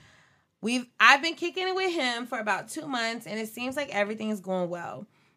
We've I've been kicking it with him for about two months, and it seems like everything is going well.